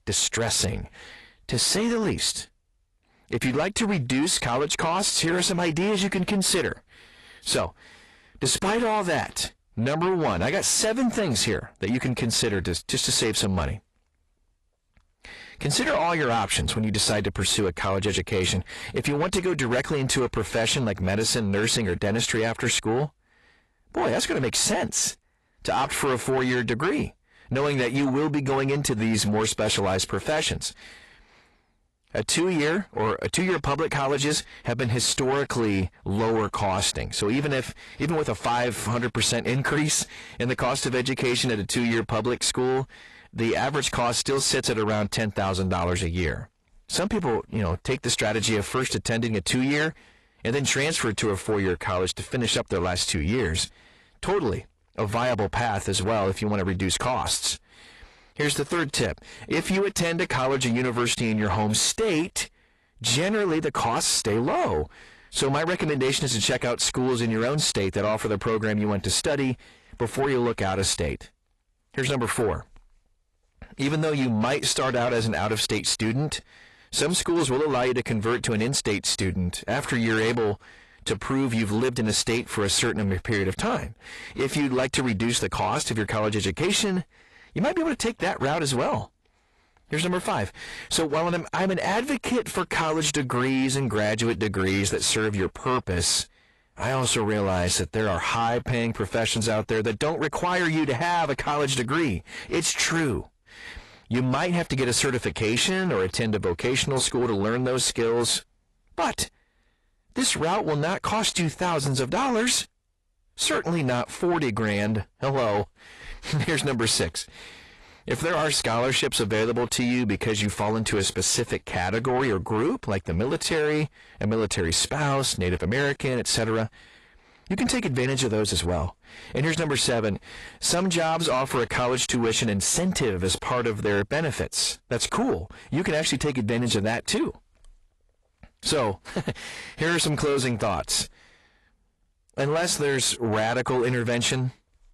distressing, to say the least. If you'd like to reduce college costs, here are some ideas you can consider. So, despite all that, number one, I got seven things here that you can consider to, just to save some money. Consider all your options when you decide to pursue a college education. If you want to go directly into a profession like medicine, nursing, or dentistry after school, boy that's going to make sense to opt for a four-year degree knowing that you will be going into these more specialized professions a two year or a two year public colleges have been historically lower costing so even if even with a 500% increase in the cost of education at a two year public school the average cost still sits at around $10,000 a year some people you know take the strategy of first attending a two year and then transferred to a four-year college to finish up their last two years totally a viable path as well if you want to reduce costs here's the third tip if you attend a college or university in your home state generally the costs stay low so my recommendation is to check out schools in your own state that offer the program you want to study before you look out of state here's number four even though you might start out as an out-of-state student some schools will allow you to convert to an in state student after you're able to prove you've lived in a state for a certain period of time. If you'd like to reduce the cost of your college education, you might be able to take that route as well. Here's number five. So while I'm, I'm an advocate for college degrees and graduate degrees that serve your purpose, I also realize that there are high paying professions out there that don't require you to have a college degree. It's true. You might have to get a certification or attend a vocational school to learn those skills. But this route will not cost you thousands of dollars. Certainly not forty grand. Hello. Here's number six. If there are scholarships available to you because you fall into a specific category or group, like the military, a military spouse, Native American, etc. You can take advantage of those as well. And here's number seven. Some jobs offer a college tuition incentive as part of their benefits. That's cool. You can actually take advantage of that too. So here are some closing thoughts. Unless there's radical intervention,